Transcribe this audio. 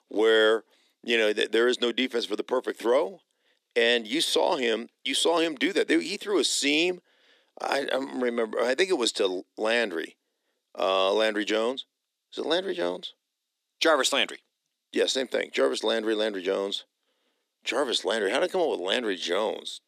where you know th- there is no defense for the perfect throw and you saw him you saw him do that they, he threw a seam I, I remember i think it was to landry uh landry jones is it landry jones jarvis landry yeah same thing jarvis landry landry jones jarvis landry how did it come up with landry jones